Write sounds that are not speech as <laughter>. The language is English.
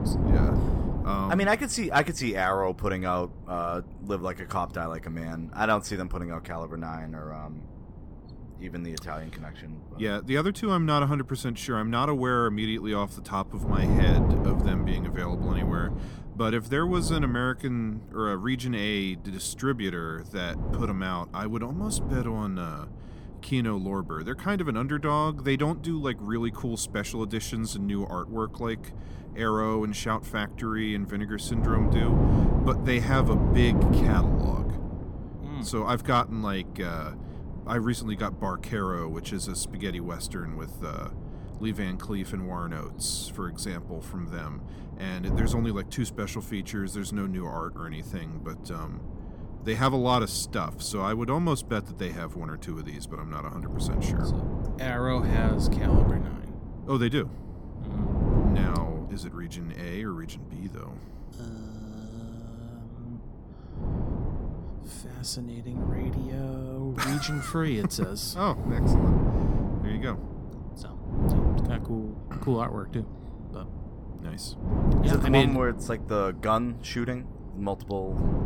Yeah, um, I mean, I could see, I could see Arrow putting out uh, "Live Like a Cop, Die Like a Man." I don't see them putting out Caliber Nine or um, even the Italian Connection. But. Yeah, the other two, I'm not 100 percent sure. I'm not aware, immediately off the top of my head, of them being available anywhere. But if there was an American or a Region A distributor that put them out, I would almost bet on. Uh, Kino Lorber. They're kind of an underdog. They don't do like really cool special editions and new artwork like Arrow and Shout Factory and Vinegar Syndrome do, but they have a big catalog. Mm. So I've gotten like, uh, I recently got barcaro which is a spaghetti western with, uh, Lee Van Cleef and Warren Oates, for example, from them. And there's only like two special features. There's no new art or anything, but, um, they have a lot of stuff so i would almost bet that they have one or two of these but i'm not 100% sure so arrow has caliber 9 oh they do mm-hmm. now is it region a or region b though um, fascinating radio region free it <laughs> says oh excellent there you go so yeah it's kind of cool cool artwork too but nice is yeah, it the I one mean, where it's like the gun shooting multiple